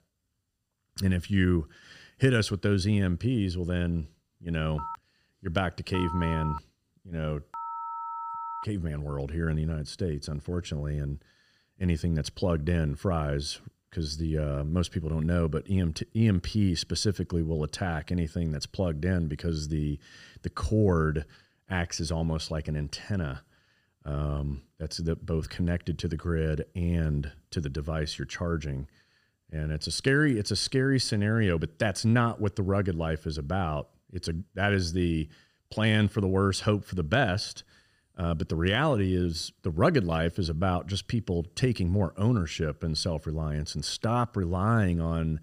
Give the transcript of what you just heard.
and if you hit us with those emps well then you know you're back to caveman you know caveman world here in the united states unfortunately and anything that's plugged in fries because the uh, most people don't know but EMT, emp specifically will attack anything that's plugged in because the the cord acts as almost like an antenna um, that's the, both connected to the grid and to the device you're charging, and it's a scary, it's a scary scenario. But that's not what the rugged life is about. It's a that is the plan for the worst, hope for the best. Uh, but the reality is, the rugged life is about just people taking more ownership and self reliance, and stop relying on,